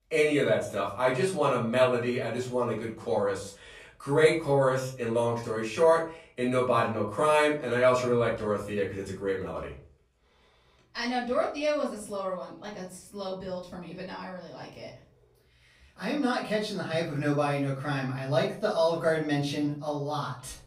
any of that stuff. I just want a melody. I just want a good chorus. Great chorus in Long Story Short, in Nobody, No Crime. And I also really like Dorothea because it's a great melody. I know Dorothea was a slower one, like a slow build for me, but now I really like it i am not catching the hype of nobody no crime i like the olive Garden mention a lot